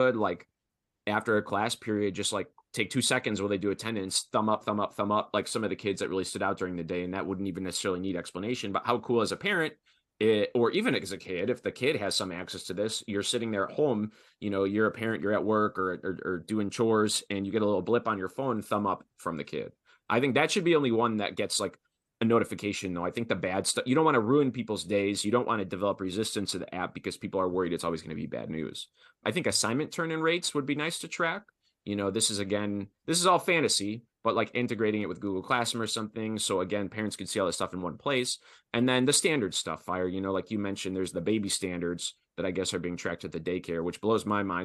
like after a class period, just like take two seconds while they do attendance, thumb up, thumb up, thumb up. Like some of the kids that really stood out during the day, and that wouldn't even necessarily need explanation. But how cool as a parent, it, or even as a kid, if the kid has some access to this, you're sitting there at home. You know, you're a parent, you're at work, or or, or doing chores, and you get a little blip on your phone, thumb up from the kid. I think that should be only one that gets like. A notification, though. I think the bad stuff, you don't want to ruin people's days. You don't want to develop resistance to the app because people are worried it's always going to be bad news. I think assignment turn in rates would be nice to track. You know, this is again, this is all fantasy, but like integrating it with Google Classroom or something. So, again, parents could see all this stuff in one place. And then the standard stuff, fire, you know, like you mentioned, there's the baby standards that I guess are being tracked at the daycare, which blows my